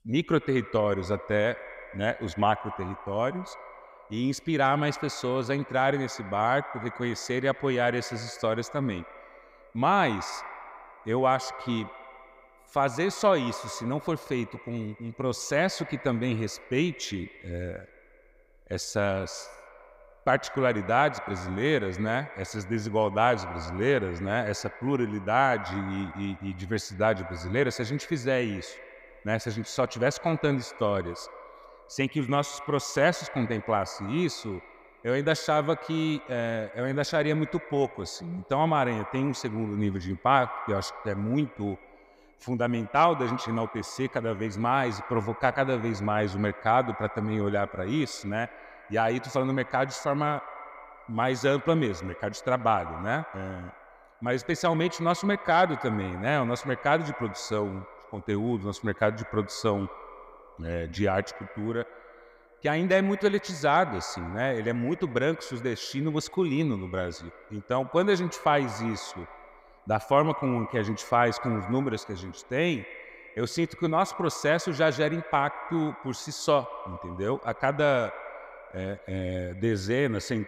microterritórios até né? os macro macroterritórios. E inspirar mais pessoas a entrarem nesse barco, reconhecer e apoiar essas histórias também. Mas eu acho que fazer só isso, se não for feito com um processo que também respeite é, essas particularidades brasileiras, né? essas desigualdades brasileiras, né? essa pluralidade e, e, e diversidade brasileira, se a gente fizer isso, né? se a gente só tivesse contando histórias sem que os nossos processos contemplassem isso, eu ainda achava que é, eu ainda acharia muito pouco assim. Então a Maranha tem um segundo nível de impacto que eu acho que é muito fundamental da gente enaltecer cada vez mais e provocar cada vez mais o mercado para também olhar para isso, né? E aí tu falando mercado de forma mais ampla mesmo, mercado de trabalho, né? É. Mas especialmente o nosso mercado também, né? O nosso mercado de produção de conteúdo, nosso mercado de produção é, de arte e cultura, que ainda é muito eletizado, assim, né? Ele é muito branco, destino masculino no Brasil. Então, quando a gente faz isso da forma com que a gente faz, com os números que a gente tem, eu sinto que o nosso processo já gera impacto por si só, entendeu? A cada é, é, dezena,